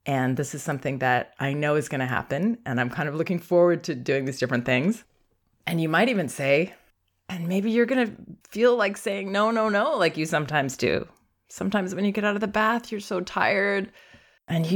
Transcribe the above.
And this is something that I know is going to happen. And I'm kind of looking forward to doing these different things. And you might even say, and maybe you're going to feel like saying no, no, no, like you sometimes do. Sometimes when you get out of the bath, you're so tired and